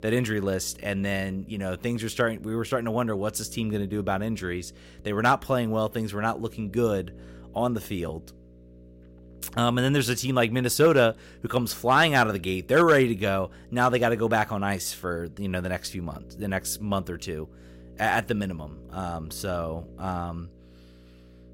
that injury list. And then, you know, things are starting, we were starting to wonder what's this team going to do about injuries. They were not playing well, things were not looking good on the field. Um, and then there's a team like minnesota who comes flying out of the gate they're ready to go now they got to go back on ice for you know the next few months the next month or two at the minimum um, so um,